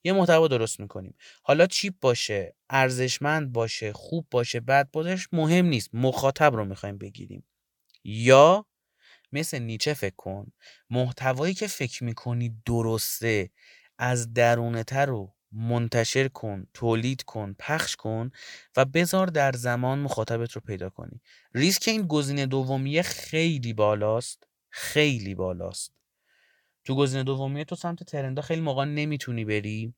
یه محتوا درست میکنیم حالا چی باشه ارزشمند باشه خوب باشه بد باشه مهم نیست مخاطب رو میخوایم بگیریم یا مثل نیچه فکر کن محتوایی که فکر میکنی درسته از درونتر رو منتشر کن تولید کن پخش کن و بذار در زمان مخاطبت رو پیدا کنی ریسک این گزینه دومیه خیلی بالاست خیلی بالاست تو گزینه دومیه تو سمت ترندا خیلی موقع نمیتونی بری